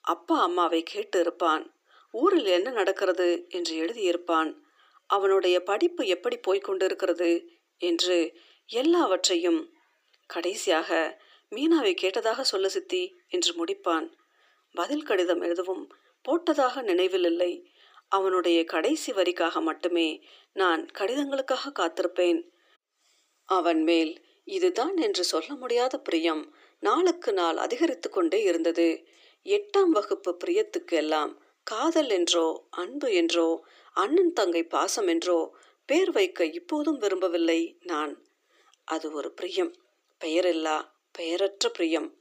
அப்பா அம்மாவை கேட்டு இருப்பான் ஊரில் என்ன நடக்கிறது என்று எழுதியிருப்பான் அவனுடைய படிப்பு எப்படி போய்கொண்டிருக்கிறது என்று எல்லாவற்றையும் கடைசியாக மீனாவை கேட்டதாக சொல்லு சித்தி என்று முடிப்பான் பதில் கடிதம் எதுவும் போட்டதாக நினைவில் இல்லை அவனுடைய கடைசி வரிக்காக மட்டுமே நான் கடிதங்களுக்காக காத்திருப்பேன் அவன் மேல் இதுதான் என்று சொல்ல முடியாத பிரியம் நாளுக்கு நாள் அதிகரித்து கொண்டே இருந்தது எட்டாம் வகுப்பு பிரியத்துக்கு எல்லாம் காதல் என்றோ அன்பு என்றோ அண்ணன் தங்கை பாசம் என்றோ பேர் வைக்க இப்போதும் விரும்பவில்லை நான் அது ஒரு பிரியம் பெயரில்லா பெயரற்ற பிரியம்